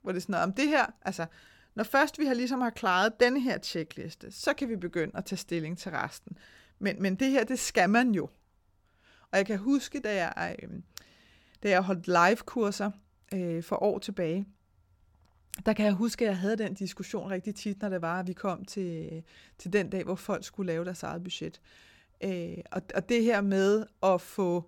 hvor det er sådan noget, om det her, altså, når først vi har ligesom har klaret denne her tjekliste, så kan vi begynde at tage stilling til resten. Men, men det her, det skal man jo. Og jeg kan huske, da jeg, da jeg holdt live-kurser øh, for år tilbage, der kan jeg huske, at jeg havde den diskussion rigtig tit, når det var, at vi kom til, til den dag, hvor folk skulle lave deres eget budget. Øh, og, og det her med at få,